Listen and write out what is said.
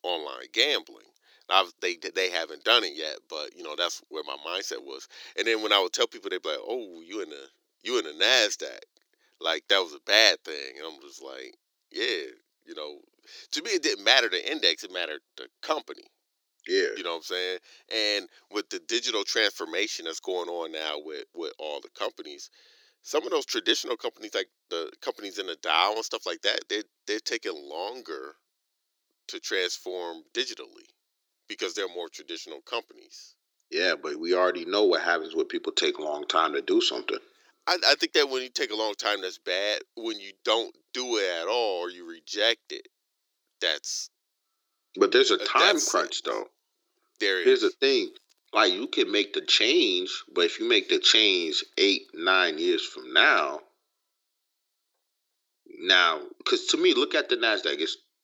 online gambling. Was, they they haven't done it yet, but you know, that's where my mindset was. And then when I would tell people, they'd be like, oh, you in the you in the Nasdaq, like that was a bad thing. And I'm just like, yeah, you know, to me, it didn't matter the index; it mattered the company. Yeah. You know what I'm saying? And with the digital transformation that's going on now with, with all the companies, some of those traditional companies, like the companies in the dial and stuff like that, they, they're taking longer to transform digitally because they're more traditional companies. Yeah, but we already know what happens when people take a long time to do something. I, I think that when you take a long time, that's bad. When you don't do it at all or you reject it, that's. But there's a time uh, crunch, though. There is. Here's the thing. Like, you can make the change, but if you make the change eight, nine years from now, now, because to me, look at the NASDAQ, it's